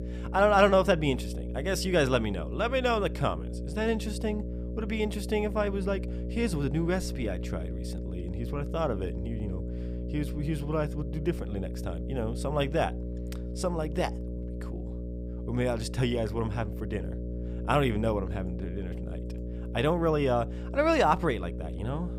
I don't I don't know if that'd be interesting. I guess you guys let me know. Let me know in the comments. Is that interesting? Would it be interesting if I was like, here's a new recipe I tried recently, and here's what I thought of it, and here, you know, here's here's what I would do differently next time. You know, something like that. Something like that would be cool. Or maybe I'll just tell you guys what I'm having for dinner. I don't even know what I'm having for to dinner tonight. I don't really uh I don't really operate like that, you know?